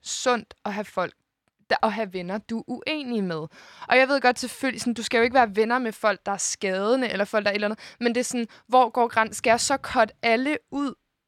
sundt at have folk der at have venner, du er uenig med. Og jeg ved godt, selvfølgelig, sådan, du skal jo ikke være venner med folk, der er skadende, eller folk, der er eller noget, men det er sådan, hvor går grænsen? Skal jeg så godt alle ud